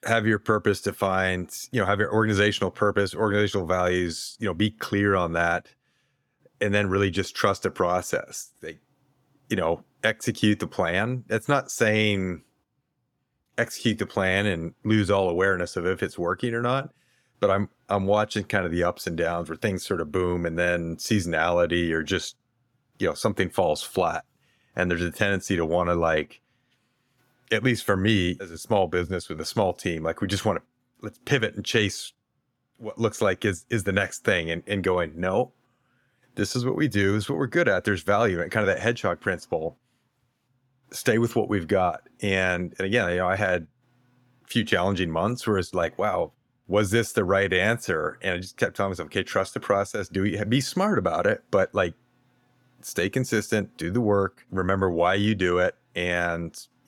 have your purpose defined you know have your organizational purpose organizational values you know be clear on that and then really just trust the process they, you know, execute the plan. It's not saying execute the plan and lose all awareness of if it's working or not. But I'm I'm watching kind of the ups and downs where things sort of boom and then seasonality or just you know something falls flat. And there's a tendency to want to like, at least for me as a small business with a small team, like we just want to let's pivot and chase what looks like is is the next thing and, and going, no. This is what we do, this is what we're good at. There's value. And kind of that hedgehog principle. Stay with what we've got. And, and again, you know, I had a few challenging months where it's like, wow, was this the right answer? And I just kept telling myself, okay, trust the process, do be smart about it, but like stay consistent, do the work, remember why you do it and